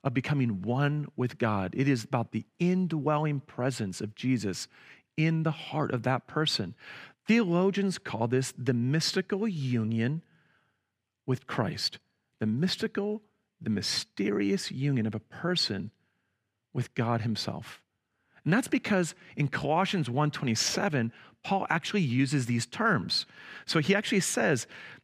of becoming one with God. It is about the indwelling presence of Jesus in the heart of that person. Theologians call this the mystical union with Christ, the mystical, the mysterious union of a person with God himself. And that's because in Colossians 1:27, Paul actually uses these terms. So he actually says,